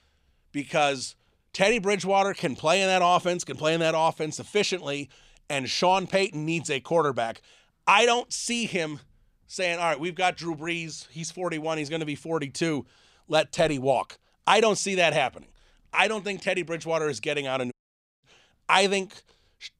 Because Teddy Bridgewater can play in that offense, can play in that offense efficiently and Sean Payton needs a quarterback. I don't see him saying, "All right, we've got Drew Brees. He's 41, he's going to be 42. Let Teddy walk." I don't see that happening. I don't think Teddy Bridgewater is getting out of New I think